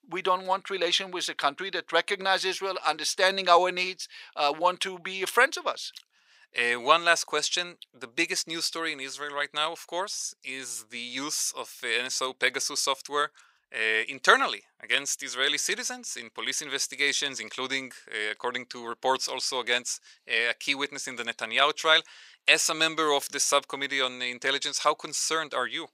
we don't want relation with a country that recognizes israel understanding our needs uh, want to be friends of us uh, one last question the biggest news story in israel right now of course is the use of nso pegasus software uh, internally against israeli citizens in police investigations including uh, according to reports also against uh, a key witness in the netanyahu trial as a member of the Subcommittee on Intelligence, how concerned are you